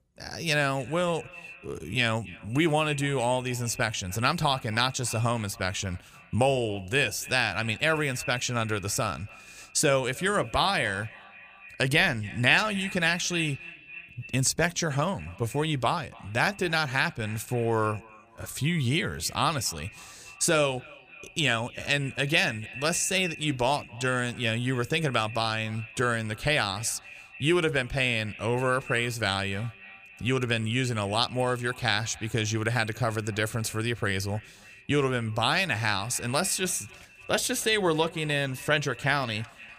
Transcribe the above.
You know, we'll, you know, we want to do all these inspections." And I'm talking not just a home inspection, mold, this, that. I mean, every inspection under the sun. So if you're a buyer, again, now you can actually inspect your home before you buy it. That did not happen for a few years, honestly. So, you know, and again, let's say that you bought during, you know, you were thinking about buying during the chaos, you would have been paying over appraised value. You would have been using a lot more of your cash because you would have had to cover the difference for the appraisal. You would have been buying a house. And let's just let's just say we're looking in Frederick County.